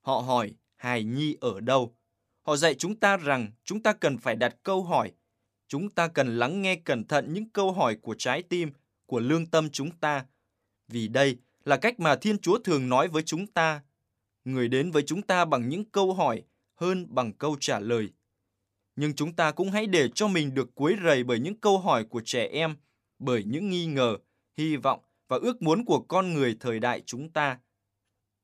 Họ hỏi, "Hài nhi ở đâu?" Họ dạy chúng ta rằng chúng ta cần phải đặt câu hỏi, chúng ta cần lắng nghe cẩn thận những câu hỏi của trái tim, của lương tâm chúng ta, vì đây là cách mà Thiên Chúa thường nói với chúng ta, người đến với chúng ta bằng những câu hỏi hơn bằng câu trả lời. Nhưng chúng ta cũng hãy để cho mình được quấy rầy bởi những câu hỏi của trẻ em, bởi những nghi ngờ, hy vọng và ước muốn của con người thời đại chúng ta.